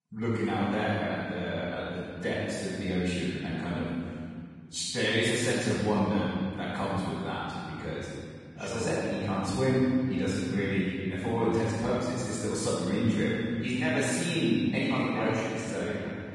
looking out there at the at the depths of the ocean and kind of there is a sense of wonder that comes with that because as sure. I said, he can't swim. He doesn't really, you know, for all intents and purposes, this little submarine trip, he's never seen anything like ocean. this. So yeah, yeah,